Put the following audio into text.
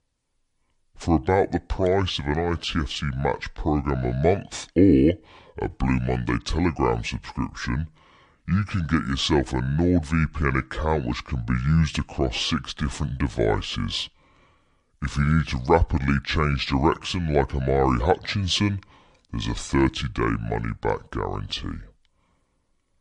For about the price of an ITFC match program a month or a Blue Monday Telegram subscription, you can get yourself a NordVPN account which can be used across six different devices. If you need to rapidly change direction like Amari Hutchinson, there's a 30 day money back guarantee.